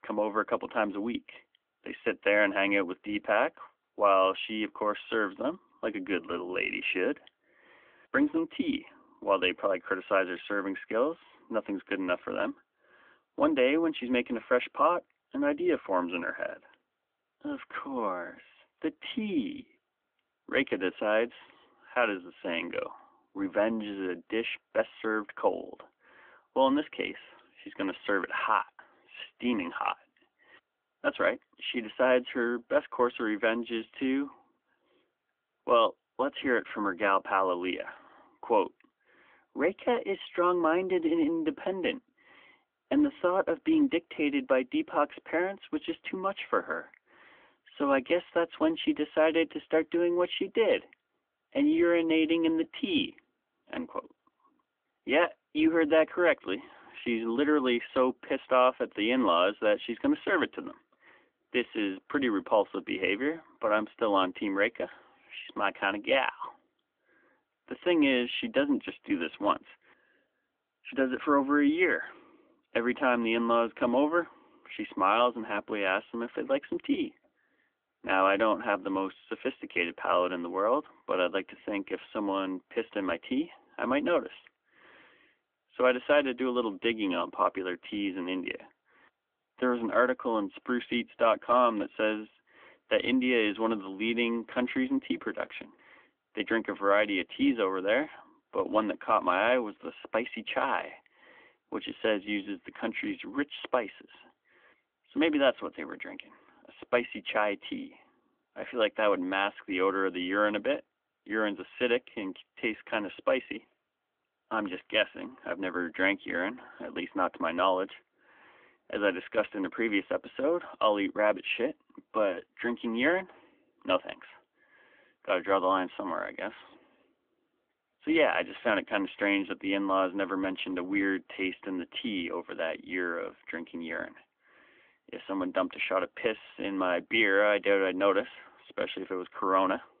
come over a couple times a week. They sit there and hang out with Deepak, while she of course serves them, like a good little lady should. Brings them tea, while they probably criticize her serving skills, nothing's good enough for them. One day, when she's making a fresh pot, an idea forms in her head. Of course, the tea. Reka decides. How does the saying go? Revenge is a dish best served cold. Well, in this case, she's going to serve it hot, steaming hot. That's right. She decides her best course of revenge is to. Well, let's hear it from her gal pal Quote, Reka is strong-minded and independent. And the thought of being dictated by Deepak's parents was just too much for her. So I guess that's when she decided to start doing what she did. And urinating in the tea. End quote. Yeah, you heard that correctly. She's literally so pissed off at the in laws that she's gonna serve it to them. This is pretty repulsive behavior, but I'm still on Team Reka. She's my kind of gal. The thing is she doesn't just do this once. She does it for over a year. Every time the in laws come over, she smiles and happily asks them if they'd like some tea. Now, I don't have the most sophisticated palate in the world, but I'd like to think if someone pissed in my tea, I might notice. So I decided to do a little digging on popular teas in India. There was an article in spruceeats.com that says that India is one of the leading countries in tea production. They drink a variety of teas over there, but one that caught my eye was the spicy chai. Which it says uses the country's rich spices. So maybe that's what they were drinking a spicy chai tea. I feel like that would mask the odor of the urine a bit. Urine's acidic and tastes kind of spicy. I'm just guessing. I've never drank urine, at least not to my knowledge. As I discussed in a previous episode, I'll eat rabbit shit, but drinking urine? No thanks. Gotta draw the line somewhere, I guess. So yeah, I just found it kind of strange that the in-laws never mentioned a weird taste in the tea over that year of drinking urine. If someone dumped a shot of piss in my beer, I doubt I'd notice, especially if it was Corona,